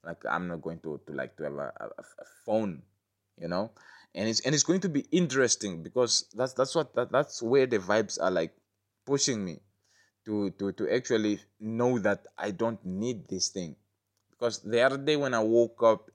like i'm not going to to like to have a, a, a phone you know and it's, and it's going to be interesting because that's that's what that, that's where the vibes are like pushing me to, to to actually know that I don't need this thing because the other day when I woke up